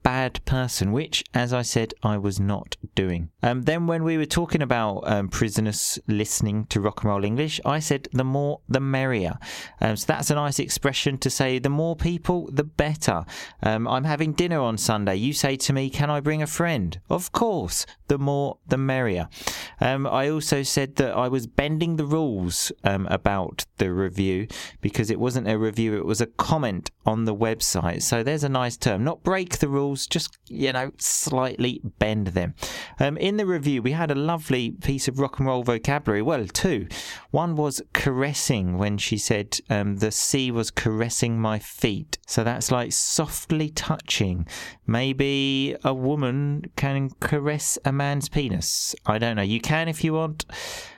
bad person which as i said i was not doing um, then, when we were talking about um, prisoners listening to rock and roll English, I said, The more the merrier. Um, so, that's a nice expression to say, The more people, the better. Um, I'm having dinner on Sunday. You say to me, Can I bring a friend? Of course, the more the merrier. Um, I also said that I was bending the rules um, about the review because it wasn't a review, it was a comment. On the website, so there's a nice term. Not break the rules, just you know, slightly bend them. Um, in the review, we had a lovely piece of rock and roll vocabulary. Well, two one was caressing when she said, um, The sea was caressing my feet, so that's like softly touching. Maybe a woman can caress a man's penis. I don't know, you can if you want.